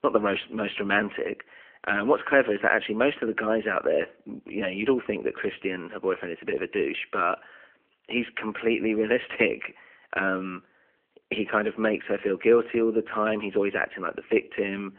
not the most romantic uh, what's clever is that actually most of the guys out there you know you'd all think that christian her boyfriend is a bit of a douche but he's completely realistic um, he kind of makes her feel guilty all the time he's always acting like the victim